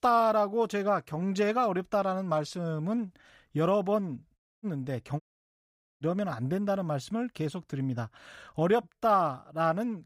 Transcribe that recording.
제가 경제가 어렵다라는 말씀은 여러 번 드렸는데 경제 이러면 안 된다는 말씀을 계속 드립니다. 어렵다라는